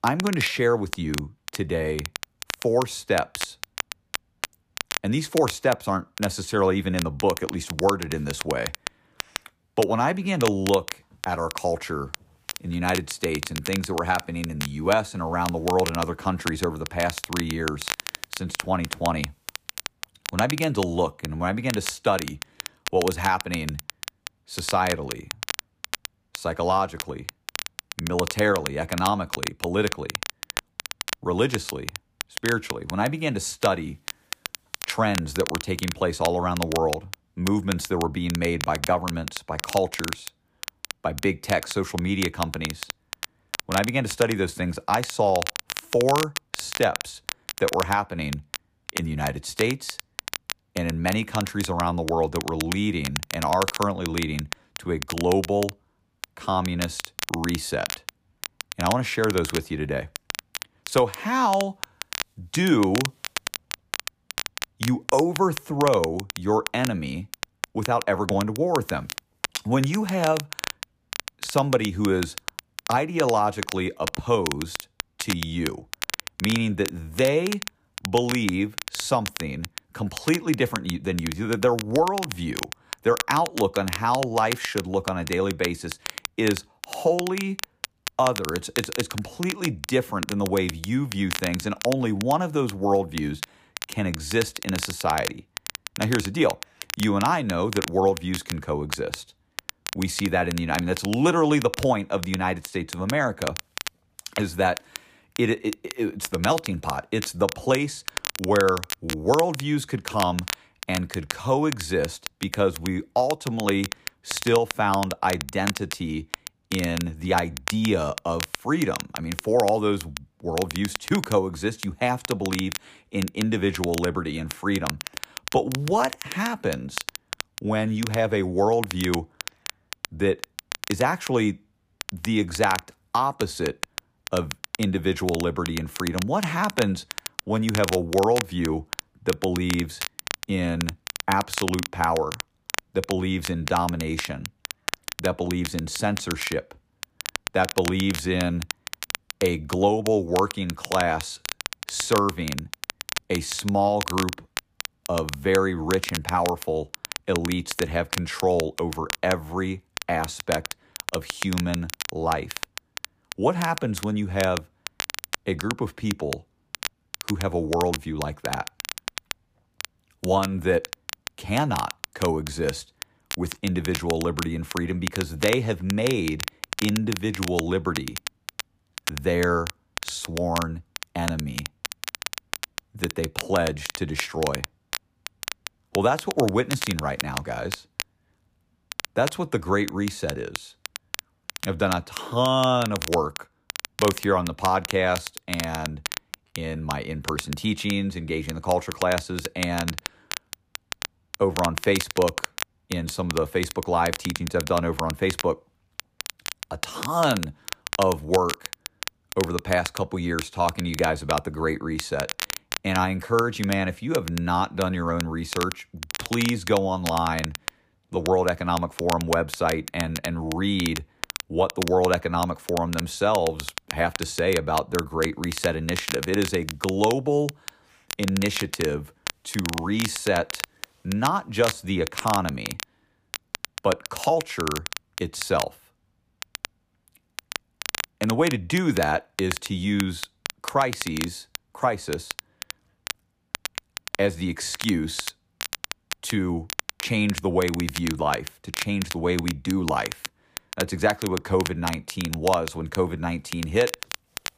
I'm going to share with you today four steps. And these four steps aren't necessarily even in the book, at least worded in this way. But when I began to look at our culture in the United States and things that were happening in the US and around the world and other countries over the past three years since 2020, when I began to look and when I began to study what was happening. Societally, psychologically, militarily, economically, politically, religiously, spiritually. When I began to study trends that were taking place all around the world, movements that were being made by governments, by cultures, by big tech, social media companies, when I began to study those things, I saw four steps that were happening in the United States. And in many countries around the world that were leading and are currently leading to a global communist reset. And I wanna share those with you today. So, how do you overthrow your enemy without ever going to war with them? When you have somebody who is ideologically opposed to you, meaning that they believe something completely different than you their worldview their outlook on how life should look on a daily basis is wholly other it's, it's it's completely different than the way you view things and only one of those worldviews can exist in a society now here's the deal you and i know that worldviews can coexist we see that in the united i mean that's literally the point of the united states of america is that it, it, it it's the melting pot it's the place where worldviews could come and could coexist because we ultimately still found identity in the idea of freedom. I mean, for all those worldviews to coexist, you have to believe in individual liberty and freedom. But what happens when you have a worldview that is actually the exact opposite of individual liberty and freedom? What happens? When you have a worldview that believes in absolute power, that believes in domination, that believes in censorship, that believes in a global working class serving a small group of very rich and powerful elites that have control over every aspect of human life. What happens when you have a group of people? Who have a worldview like that? One that cannot coexist with individual liberty and freedom because they have made individual liberty their sworn enemy that they pledge to destroy. Well, that's what we're witnessing right now, guys. That's what the Great Reset is. I've done a ton of work, both here on the podcast and in my in-person teachings, engaging the culture classes, and over on Facebook, in some of the Facebook Live teachings I've done over on Facebook, a ton of work over the past couple years talking to you guys about the great reset. And I encourage you, man, if you have not done your own research, please go online, the World Economic Forum website and and read. What the World Economic Forum themselves have to say about their Great Reset Initiative. It is a global initiative to reset not just the economy, but culture itself. And the way to do that is to use crises, crisis, as the excuse to change the way we view life, to change the way we do life. That's exactly what COVID 19 was. When COVID 19 hit,